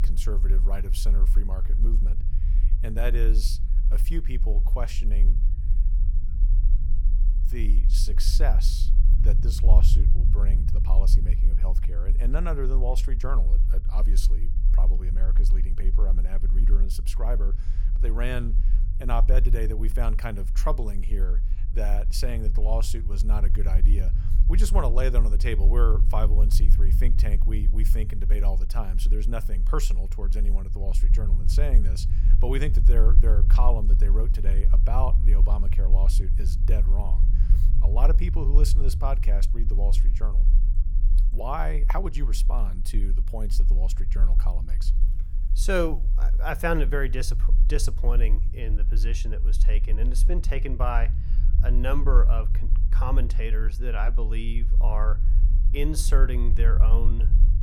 conservative right of center free market movement, and that is a few people questioning. The success that this lawsuit will bring to the policymaking of healthcare, and, and none other than the Wall Street Journal, it, it, obviously, probably America's leading paper. I'm an avid reader and subscriber. but They ran and op-ed today that we found kind of troubling here that saying that the lawsuit was not a good idea we just want to lay that on the table we're 501c3 think tank we, we think and debate all the time so there's nothing personal towards anyone at the wall street journal in saying this but we think that their, their column that they wrote today about the obamacare lawsuit is dead wrong a lot of people who listen to this podcast read the wall street journal why how would you respond to the points that the wall street journal column makes so i found it very disapp- disappointing in the position that was taken and it's been taken by a number of commentators that i believe are inserting their own